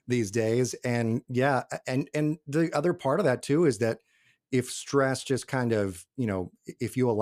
these days and yeah, and and the other part of that too is that if stress just kind of, you know, if you